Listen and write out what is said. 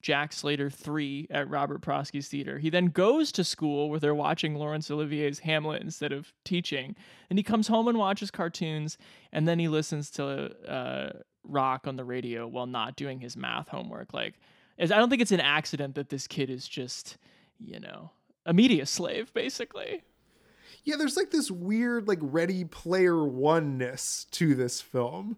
Jack Slater three at Robert Prosky's Theater. He then goes to school where they're watching Laurence Olivier's Hamlet instead of teaching. And he comes home and watches cartoons. And then he listens to uh, rock on the radio while not doing his math homework. Like, I don't think it's an accident that this kid is just, you know, a media slave, basically. Yeah, there's like this weird, like, ready player oneness to this film